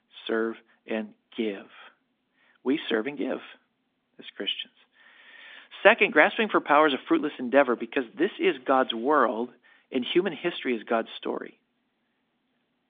serve. And give. We serve and give as Christians. Second, grasping for power is a fruitless endeavor because this is God's world and human history is God's story.